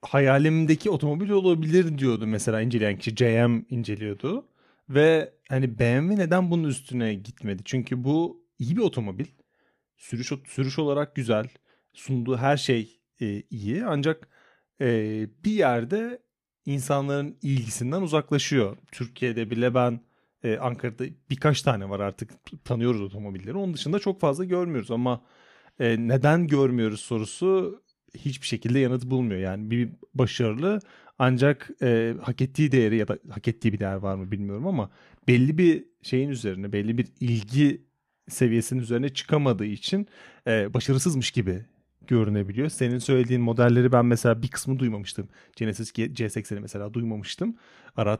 Hayalimdeki otomobil olabilir diyordu mesela inceleyen kişi JM inceliyordu ve hani BMW neden bunun üstüne gitmedi? Çünkü bu iyi bir otomobil, sürüş sürüş olarak güzel, sunduğu her şey e, iyi ancak e, bir yerde insanların ilgisinden uzaklaşıyor. Türkiye'de bile ben e, Ankara'da birkaç tane var artık tanıyoruz otomobilleri. Onun dışında çok fazla görmüyoruz ama e, neden görmüyoruz sorusu. ...hiçbir şekilde yanıt bulmuyor. Yani bir başarılı... ...ancak e, hak ettiği değeri... ...ya da hak ettiği bir değer var mı bilmiyorum ama... ...belli bir şeyin üzerine... ...belli bir ilgi... ...seviyesinin üzerine çıkamadığı için... E, ...başarısızmış gibi... ...görünebiliyor. Senin söylediğin modelleri ben mesela... ...bir kısmı duymamıştım. Genesis ki ...C80'i mesela duymamıştım.